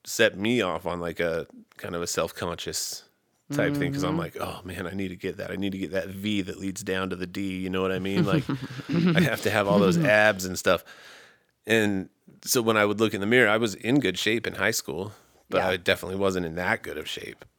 set me off on like a kind of a self-conscious type mm-hmm. thing because i'm like oh man i need to get that i need to get that v that leads down to the d you know what i mean like i have to have all those abs and stuff and so when i would look in the mirror i was in good shape in high school but yeah. i definitely wasn't in that good of shape